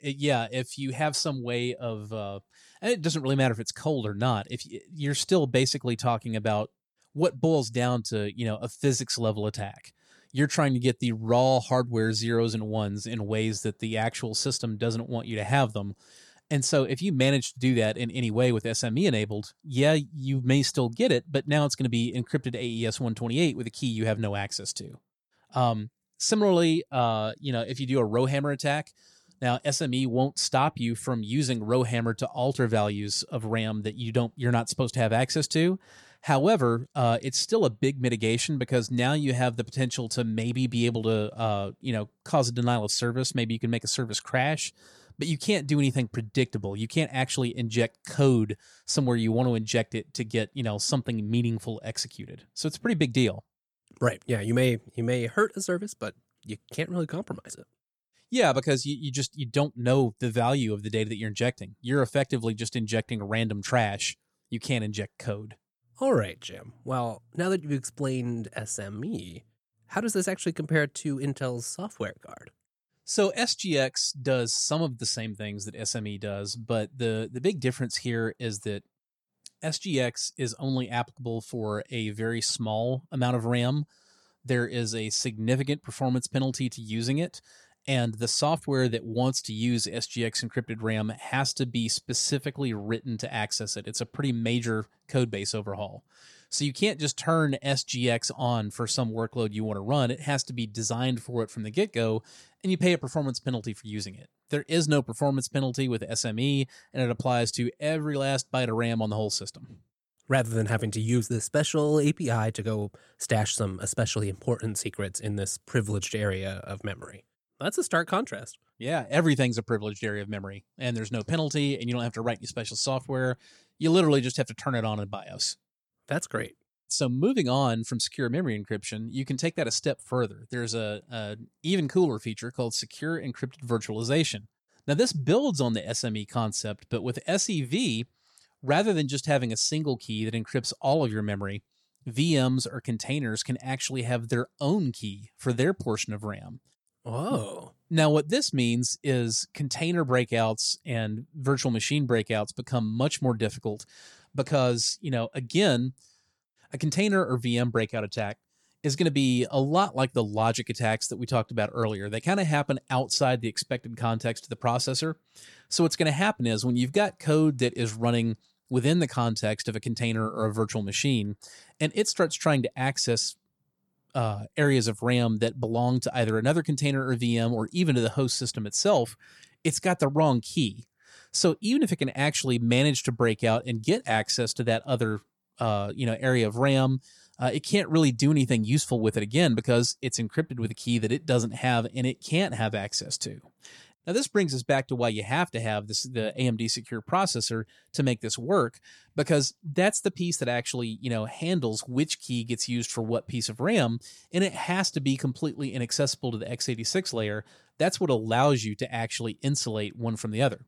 it, yeah, if you have some way of uh, and it doesn't really matter if it's cold or not, if you're still basically talking about what boils down to, you know, a physics level attack. You're trying to get the raw hardware zeros and ones in ways that the actual system doesn't want you to have them. And so if you manage to do that in any way with SME enabled, yeah, you may still get it, but now it's going to be encrypted AES-128 with a key you have no access to. Um, similarly, uh, you know, if you do a row hammer attack, now sme won't stop you from using rowhammer to alter values of ram that you don't you're not supposed to have access to however uh, it's still a big mitigation because now you have the potential to maybe be able to uh, you know cause a denial of service maybe you can make a service crash but you can't do anything predictable you can't actually inject code somewhere you want to inject it to get you know something meaningful executed so it's a pretty big deal right yeah you may you may hurt a service but you can't really compromise it yeah, because you, you just you don't know the value of the data that you're injecting. You're effectively just injecting random trash. You can't inject code. All right, Jim. Well, now that you've explained SME, how does this actually compare to Intel's software card? So SGX does some of the same things that SME does, but the the big difference here is that SGX is only applicable for a very small amount of RAM. There is a significant performance penalty to using it. And the software that wants to use SGX encrypted RAM has to be specifically written to access it. It's a pretty major code base overhaul. So you can't just turn SGX on for some workload you want to run. It has to be designed for it from the get go, and you pay a performance penalty for using it. There is no performance penalty with SME, and it applies to every last byte of RAM on the whole system. Rather than having to use this special API to go stash some especially important secrets in this privileged area of memory. That's a stark contrast. Yeah, everything's a privileged area of memory, and there's no penalty, and you don't have to write any special software. You literally just have to turn it on in BIOS. That's great. So, moving on from secure memory encryption, you can take that a step further. There's an a even cooler feature called secure encrypted virtualization. Now, this builds on the SME concept, but with SEV, rather than just having a single key that encrypts all of your memory, VMs or containers can actually have their own key for their portion of RAM. Oh, now what this means is container breakouts and virtual machine breakouts become much more difficult because, you know, again, a container or VM breakout attack is going to be a lot like the logic attacks that we talked about earlier. They kind of happen outside the expected context of the processor. So, what's going to happen is when you've got code that is running within the context of a container or a virtual machine and it starts trying to access. Uh, areas of ram that belong to either another container or vm or even to the host system itself it's got the wrong key so even if it can actually manage to break out and get access to that other uh, you know area of ram uh, it can't really do anything useful with it again because it's encrypted with a key that it doesn't have and it can't have access to now, this brings us back to why you have to have this, the AMD secure processor to make this work, because that's the piece that actually, you know, handles which key gets used for what piece of RAM, and it has to be completely inaccessible to the x86 layer. That's what allows you to actually insulate one from the other.